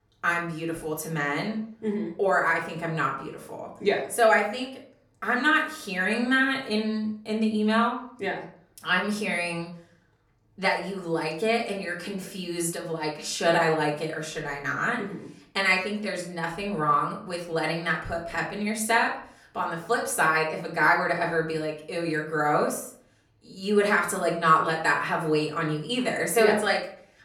I'm beautiful to men mm-hmm. or I think I'm not beautiful. Yeah. So I think I'm not hearing that in in the email. Yeah. I'm hearing that you like it and you're confused of like, should I like it or should I not? Mm-hmm. And I think there's nothing wrong with letting that put pep in your step. But on the flip side, if a guy were to ever be like, ew, you're gross, you would have to like not let that have weight on you either. So yeah. it's like,